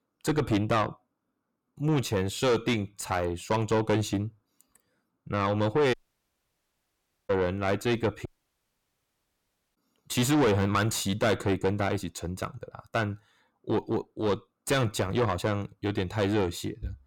这个频道目前设定采双周更新。那我们会的人来这个平。其实我也很蛮期待可以跟大家一起成长的啦。但我我我这样讲又好像有点太热血